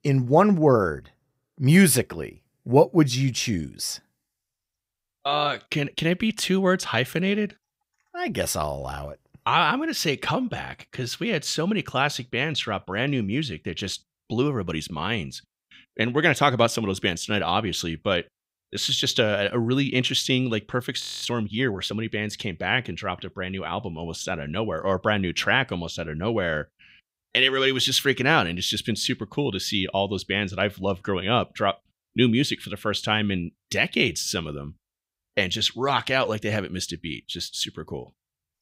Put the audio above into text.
in one word, musically, what would you choose? Uh, can, can it be two words hyphenated? I guess I'll allow it. I, I'm going to say comeback because we had so many classic bands drop brand new music that just blew everybody's minds. And we're going to talk about some of those bands tonight, obviously, but this is just a, a really interesting, like perfect storm year where so many bands came back and dropped a brand new album almost out of nowhere or a brand new track almost out of nowhere. And everybody was just freaking out. And it's just been super cool to see all those bands that I've loved growing up drop new music for the first time in decades, some of them and just rock out like they haven't missed a beat just super cool